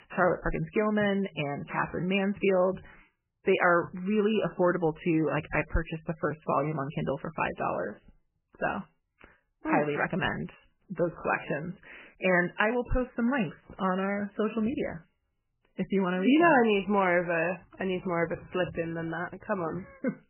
Charlotte Perkins Gilman, and Catherine Mansfield they are really affordable too. like i purchased the first volume on kindle for five dollars so mm. highly recommend those collections and i will post some links on our social media if you want to read you those. know i need more of a i need more of a slip in than that come on